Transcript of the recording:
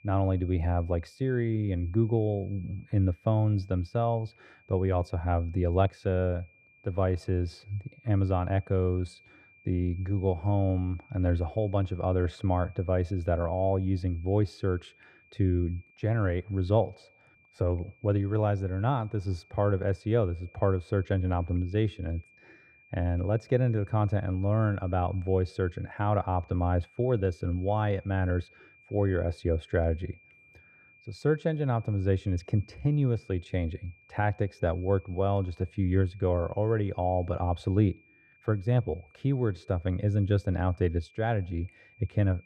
Not only do we have like Siri and Google in the phones themselves, but we also have the Alexa devices, the Amazon Echoes. The Google Home, and there's a whole bunch of other smart devices that are all using voice search to generate results. So, whether you realize it or not, this is part of SEO. This is part of search engine optimization. And, and let's get into the content and learn about voice search and how to optimize for this and why it matters for your SEO strategy. So, search engine optimization is continuously changing. Tactics that worked well just a few years ago are already all but obsolete. For example, keyword stuffing isn't just an outdated strategy, it can